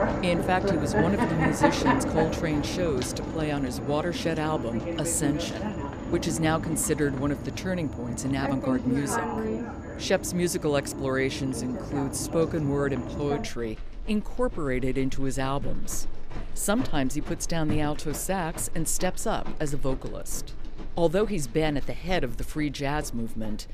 In fact, he was one of the musicians Coltrane chose to play on his watershed album *Ascension*, which is now considered one of the turning points in avant-garde music shep's musical explorations include spoken word and poetry incorporated into his albums sometimes he puts down the alto sax and steps up as a vocalist. although he's been at the head of the free jazz movement